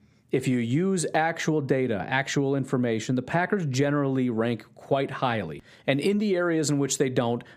if you use actual data, actual information, the Packers generally rank quite highly. And in the areas in which they don't,